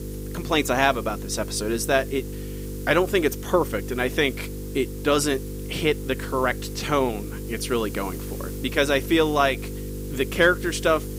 Complaints I have about this episode is that it, I don't think it's perfect, and I think it doesn't hit the correct tone it's really going for. Because I feel like the character stuff